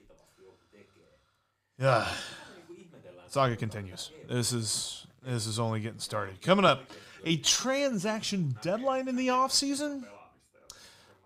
Yeah, the saga continues. This is. This is only getting started. Coming up, a transaction deadline in the offseason?